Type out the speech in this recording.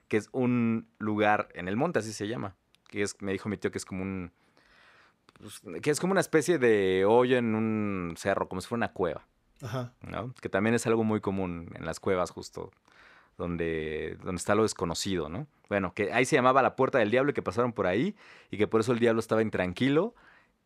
que es un lugar en el monte, así se llama, que es, me dijo mi tío, que es como un, pues, que es como una especie de hoyo en un cerro, como si fuera una cueva. ¿No? Que también es algo muy común en las cuevas, justo. Donde. donde está lo desconocido, ¿no? Bueno, que ahí se llamaba la puerta del diablo y que pasaron por ahí. Y que por eso el diablo estaba intranquilo.